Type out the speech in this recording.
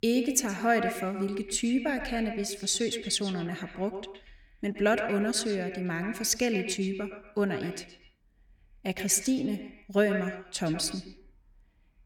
ikke tager højde for, hvilke typer af cannabis forsøgspersonerne har brugt, men blot undersøger de mange forskellige typer under et. Af Christine Rømer Thomsen